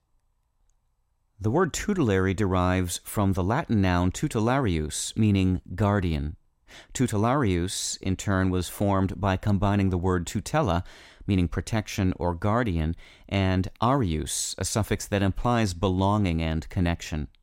the word tutelary derives from the latin noun tutelarius meaning guardian. Tutelarius in turn was formed by combining the word tutela meaning protection or guardian and arius a suffix that implies belonging and connection